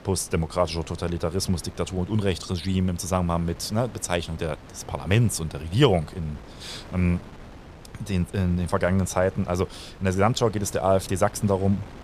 postdemokratischer Totalitarismus, Diktatur und Unrechtsregime im Zusammenhang mit ne, Bezeichnung der, des Parlaments und der Regierung. in, in In den vergangenen Zeiten, also in der Gesamtschau geht es der AfD Sachsen darum,